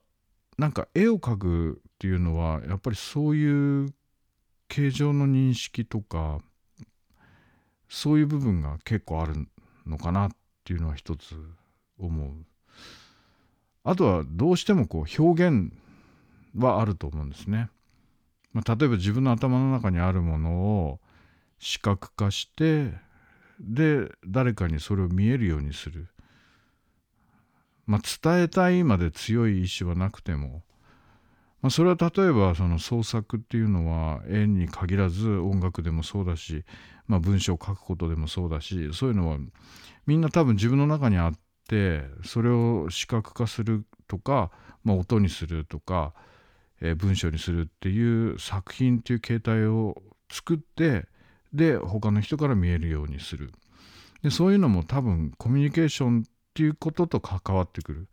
なんか絵を描く、っていうのはやっぱりそういう形状の認識とかそういう部分が結構あるのかなっていうのは一つ思うあとはどうしてもこう表現はあると思うんですね、まあ、例えば自分の頭の中にあるものを視覚化してで誰かにそれを見えるようにするまあ伝えたいまで強い意志はなくてもまあ、それは例えばその創作っていうのは絵に限らず音楽でもそうだし、まあ、文章を書くことでもそうだしそういうのはみんな多分自分の中にあってそれを視覚化するとか、まあ、音にするとか、えー、文章にするっていう作品っていう形態を作ってで他の人から見えるようにするでそういうのも多分コミュニケーションっていうことと関わってくる